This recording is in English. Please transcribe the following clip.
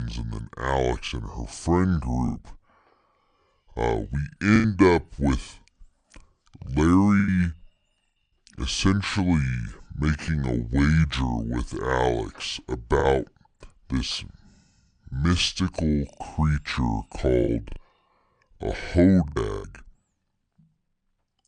and then Alex and her friend group, uh, we end up with Larry essentially making a wager with Alex about this mystical creature called a Hodag.